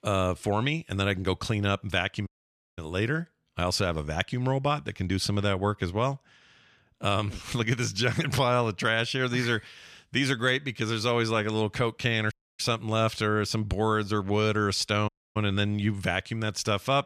uh, for me. And then I can go clean up, and vacuum it later. I also have a vacuum robot that can do some of that work as well. Um, look at this giant pile of trash here. These are these are great because there's always like a little coke can or something left, or some boards or wood or a stone, and then you vacuum that stuff